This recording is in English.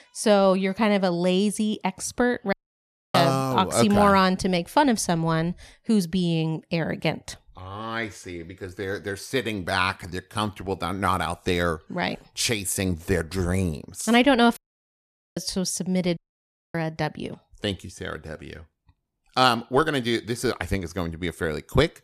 so you're kind of a lazy expert, right? like oh, a oxymoron okay. to make fun of someone who's being arrogant. I see, because they're they're sitting back, they're comfortable, they're not out there, right, chasing their dreams. And I don't know if this was submitted Sarah W. Thank you, Sarah W. Um, we're going to do this. Is, I think is going to be a fairly quick